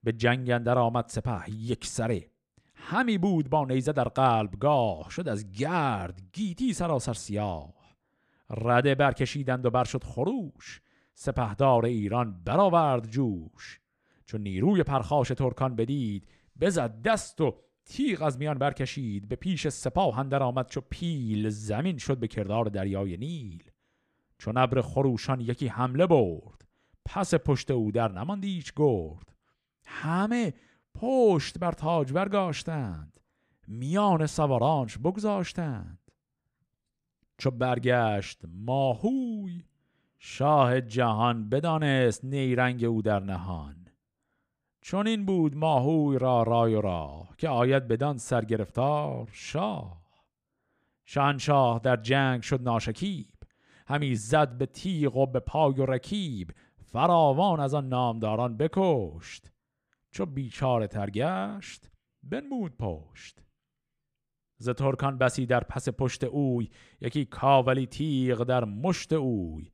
به جنگ اندر آمد سپه یک سره همی بود با نیزه در قلب گاه شد از گرد گیتی سراسر سیاه رده برکشیدند و شد خروش سپهدار ایران برآورد جوش چون نیروی پرخاش ترکان بدید بزد دست و تیغ از میان برکشید به پیش سپاه هندر آمد چو پیل زمین شد به کردار دریای نیل چون نبر خروشان یکی حمله برد پس پشت او در نماند گرد همه پشت بر تاج برگاشتند میان سوارانش بگذاشتند چو برگشت ماهوی شاه جهان بدانست نیرنگ او در نهان چون این بود ماهوی را رای و را که آید بدان سرگرفتار شاه شانشاه در جنگ شد ناشکیب همی زد به تیغ و به پای و رکیب فراوان از آن نامداران بکشت چو بیچار ترگشت بنمود پشت ز تورکان بسی در پس پشت اوی یکی کاولی تیغ در مشت اوی